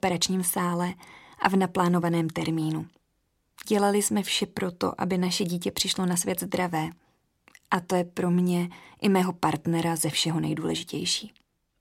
sále a v naplánovaném termínu. Dělali jsme vše proto, aby naše dítě přišlo na svět zdravé. A to je pro mě i mého partnera ze všeho nejdůležitější